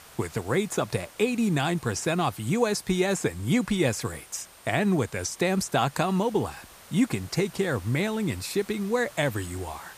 With rates up to 89% off USPS and UPS rates. And with the Stamps.com mobile app, you can take care of mailing and shipping wherever you are.